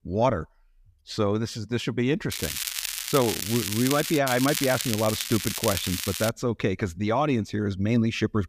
water. So this is this should be interesting. So we, we might be I might be asking a lot of stupid questions, but that's okay cuz the audience here is mainly shippers,